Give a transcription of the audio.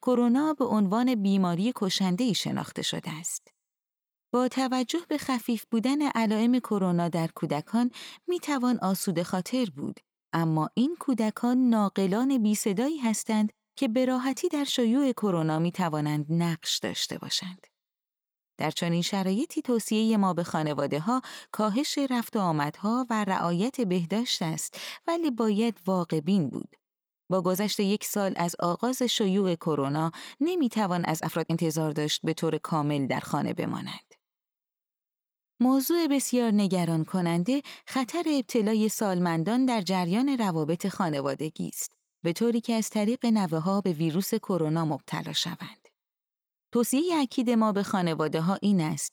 کرونا به عنوان بیماری کشنده ای شناخته شده است. با توجه به خفیف بودن علائم کرونا در کودکان می توان آسود خاطر بود، اما این کودکان ناقلان بی صدایی هستند که به راحتی در شیوع کرونا می توانند نقش داشته باشند. در چنین شرایطی توصیه ما به خانواده ها کاهش رفت و و رعایت بهداشت است ولی باید واقع بین بود. با گذشت یک سال از آغاز شیوع کرونا نمی توان از افراد انتظار داشت به طور کامل در خانه بمانند. موضوع بسیار نگران کننده خطر ابتلای سالمندان در جریان روابط خانوادگی است به طوری که از طریق نوه ها به ویروس کرونا مبتلا شوند توصیه اکید ما به خانواده ها این است